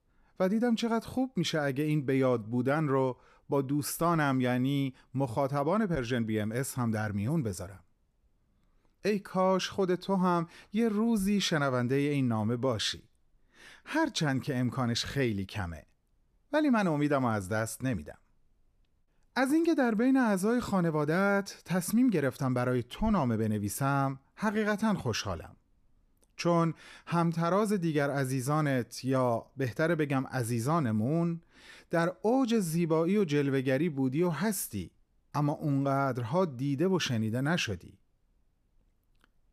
و دیدم چقدر خوب میشه اگه این به یاد بودن رو با دوستانم یعنی مخاطبان پرژن بی ام هم در میون بذارم ای کاش خود تو هم یه روزی شنونده این نامه باشی هرچند که امکانش خیلی کمه ولی من امیدم و از دست نمیدم از اینکه در بین اعضای خانوادت تصمیم گرفتم برای تو نامه بنویسم حقیقتا خوشحالم چون همتراز دیگر عزیزانت یا بهتر بگم عزیزانمون در اوج زیبایی و جلوگری بودی و هستی اما اونقدرها دیده و شنیده نشدی